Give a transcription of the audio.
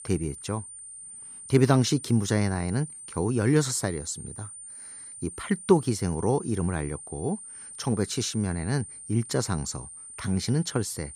데뷔했죠. 데뷔 당시 김부자의 나이는 겨우 16살이었습니다. 이팔도 기생으로 이름을 알렸고, 1970년에는 일자상서, 당신은 철새